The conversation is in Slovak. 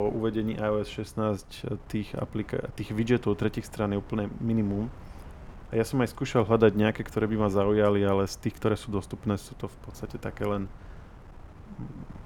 uvedení iOS 16 tých, aplikácií, tých widgetov tretich strany úplne minimum. A ja som aj skúšal hľadať nejaké, ktoré by ma zaujali, ale z tých, ktoré sú dostupné, sú to v podstate také len